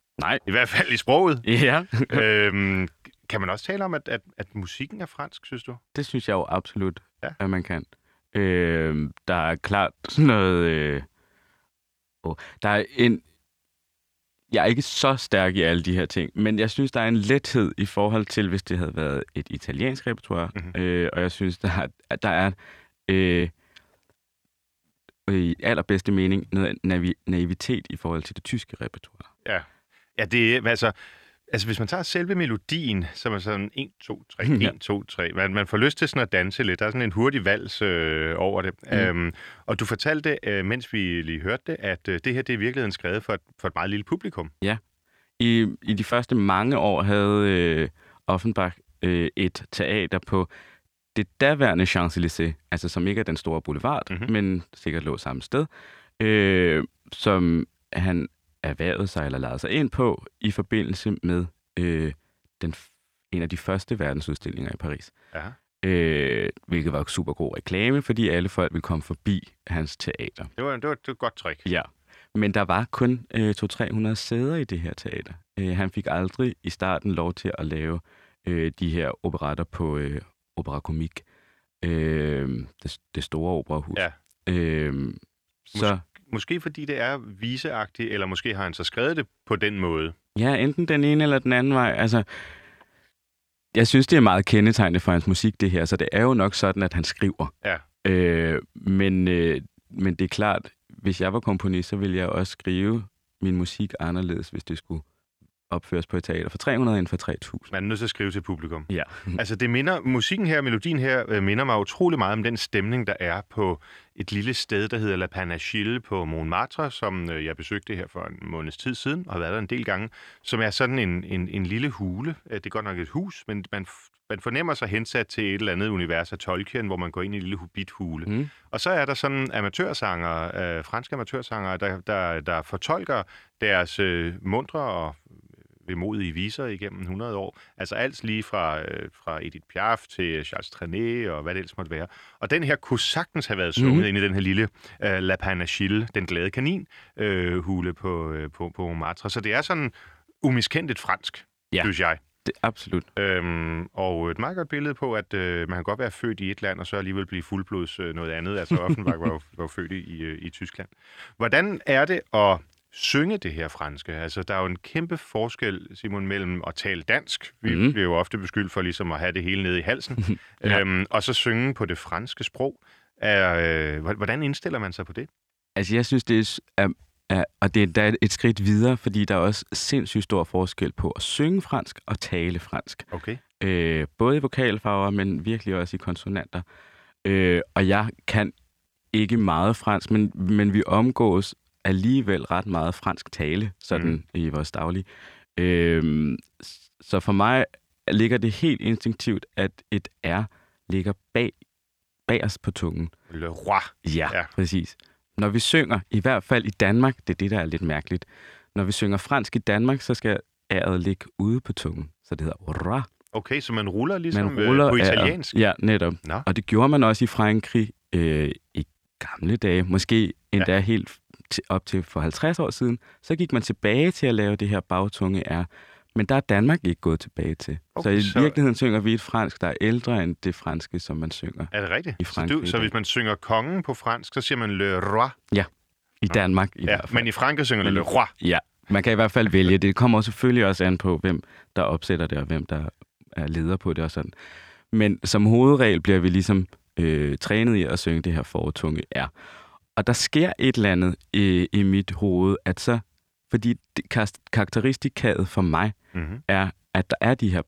Nej. I hvert fald i sproget. Ja. Yeah. øhm, kan man også tale om, at, at, at musikken er fransk, synes du? Det synes jeg jo absolut, ja. at man kan. Øh, der er klart sådan noget... Øh... Oh, der er en jeg er ikke så stærk i alle de her ting, men jeg synes, der er en lethed i forhold til, hvis det havde været et italiensk repertoire. Mm-hmm. Øh, og jeg synes, der er, der er øh, i allerbedste mening noget naivitet i forhold til det tyske repertoire. Ja, ja det er altså. Altså, hvis man tager selve melodien, som så er man sådan 1-2-3, 1-2-3, ja. man, man får lyst til sådan at danse lidt. Der er sådan en hurtig vals øh, over det. Mm. Æm, og du fortalte, øh, mens vi lige hørte det, at øh, det her, det er i virkeligheden skrevet for et, for et meget lille publikum. Ja. I, i de første mange år havde øh, Offenbach øh, et teater på det daværende Champs-Élysées, altså som ikke er den store boulevard, mm-hmm. men sikkert lå samme sted, øh, som han erhvervet sig eller lavet sig ind på i forbindelse med øh, den f- en af de første verdensudstillinger i Paris. Æh, hvilket var super god reklame, fordi alle folk ville komme forbi hans teater. Det var et var, det var godt tryk. Ja, Men der var kun øh, 200-300 sæder i det her teater. Æh, han fik aldrig i starten lov til at lave øh, de her operater på øh, Opera Comique, det, det store operahus. Ja. Æh, så Måske fordi det er viseagtigt, eller måske har han så skrevet det på den måde. Ja enten den ene eller den anden vej. Altså, jeg synes det er meget kendetegnende for hans musik det her. Så det er jo nok sådan at han skriver. Ja. Øh, men, øh, men det er klart, hvis jeg var komponist, så ville jeg også skrive min musik anderledes, hvis det skulle opføres på et teater for 300 inden for 3.000. Man er nødt til at skrive til publikum. Ja. altså, det minder, musikken her, melodien her, minder mig utrolig meget om den stemning, der er på et lille sted, der hedder La Panachille på Montmartre, som jeg besøgte her for en måneds tid siden, og har været der en del gange, som er sådan en, en, en, lille hule. Det er godt nok et hus, men man, man fornemmer sig hensat til et eller andet univers af Tolkien, hvor man går ind i en lille hule. Mm. Og så er der sådan amatørsanger, franske amatørsanger, der, der, der, der fortolker deres mundre og bemodet i viser igennem 100 år. Altså alt lige fra, fra Edith Piaf til Charles Trené og hvad det ellers måtte være. Og den her kunne sagtens have været slået mm-hmm. ind i den her lille uh, La den glade kanin, uh, hule på, uh, på, på Matra. Så det er sådan umiskendt fransk, ja, synes jeg. Det absolut. Øhm, og et meget godt billede på, at uh, man kan godt være født i et land, og så alligevel blive fuldblods noget andet. Altså Offenbach var, jo, var jo født i, uh, i Tyskland. Hvordan er det at synge det her franske. Altså, der er jo en kæmpe forskel, Simon, mellem at tale dansk, vi mm. bliver jo ofte beskyldt for ligesom, at have det hele nede i halsen, ja. øhm, og så synge på det franske sprog. Er, øh, hvordan indstiller man sig på det? Altså jeg synes, det er, er, er og det er, der er et skridt videre, fordi der er også sindssygt stor forskel på at synge fransk og tale fransk. Okay. Øh, både i vokalfarver, men virkelig også i konsonanter. Øh, og jeg kan ikke meget fransk, men, men vi omgås, alligevel ret meget fransk tale, sådan mm. i vores daglige. Øhm, så for mig ligger det helt instinktivt, at et er ligger bag, bag os på tungen. Le roi. Ja, ja, præcis. Når vi synger, i hvert fald i Danmark, det er det, der er lidt mærkeligt. Når vi synger fransk i Danmark, så skal æret ligge ude på tungen. Så det hedder roi. Okay, så man ruller ligesom man ruller på æret. italiensk? Ja, netop. No. Og det gjorde man også i Frankrig øh, i gamle dage. Måske endda ja. helt... Til, op til for 50 år siden, så gik man tilbage til at lave det her bagtunge er, Men der er Danmark ikke gået tilbage til. Okay, så i virkeligheden så... synger vi et fransk, der er ældre end det franske, som man synger. Er det rigtigt? I Frank- du? I så Danmark. hvis man synger kongen på fransk, så siger man Le Roi? Ja, i Danmark. I ja, men i Frankrig synger man Le Roi? Ja, man kan i hvert fald vælge. Det kommer også, selvfølgelig også an på, hvem der opsætter det, og hvem der er leder på det og sådan. Men som hovedregel bliver vi ligesom øh, trænet i at synge det her fortunge R. Og der sker et eller andet i, i mit hoved at så, fordi det for mig mm-hmm. er at der er de her